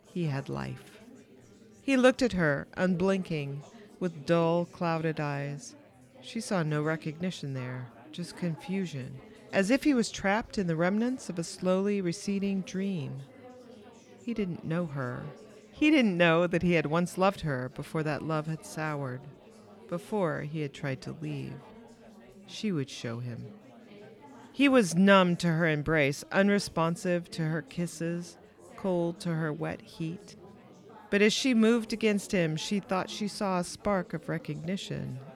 he had life. He looked at her, unblinking, with dull, clouded eyes. She saw no recognition there, just confusion, as if he was trapped in the remnants of a slowly receding dream. He didn't know her. He didn't know that he had once loved her before that love had soured, before he had tried to leave. She would show him. He was numb to her embrace, unresponsive to her kisses, cold to her wet heat. But as she moved against him, she thought she saw a spark of recognition